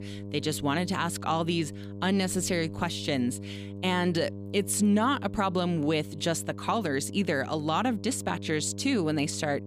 They just wanted to ask all these unnecessary questions. And it's not a problem with just the callers either. A lot of dispatchers, too, when they start